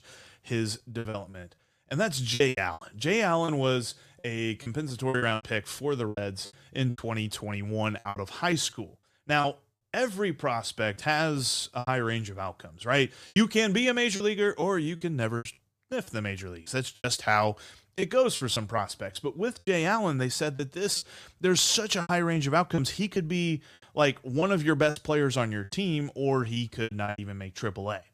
his development and that's jay allen jay allen was a compensatory round pick for the reds in 2021 out of high school now every prospect has a high range of outcomes right you can be a major leaguer or you can never sniff the major leagues that's just how it goes for some prospects but with jay allen they said that this there's such a high range of outcomes he could be like one of your best players on your team or he could not even make aaa